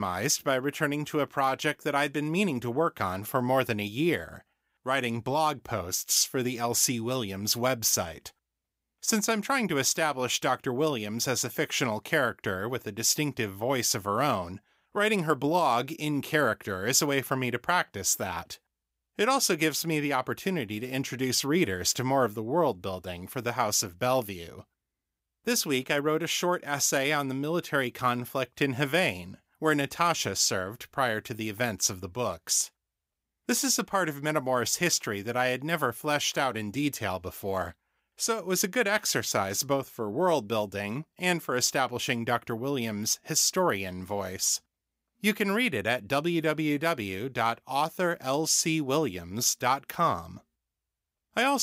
by returning to a project that i'd been meaning to work on for more than a year writing blog posts for the lc williams website since i'm trying to establish dr williams as a fictional character with a distinctive voice of her own writing her blog in character is a way for me to practice that. It also gives me the opportunity to introduce readers to more of the world building for the House of Bellevue. This week I wrote a short essay on the military conflict in Havane, where Natasha served prior to the events of the books. This is a part of Metamorph's history that I had never fleshed out in detail before, so it was a good exercise both for world building and for establishing Dr. Williams' historian voice. You can read it at www.authorlcwilliams.com. I